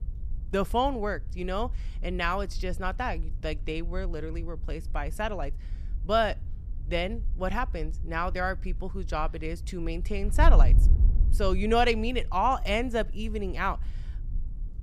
the phone worked, you know? And now it's just not that. Like they were literally replaced by satellites. But then what happens? Now there are people whose job it is to maintain satellites. So, you know what I mean? It all ends up evening out.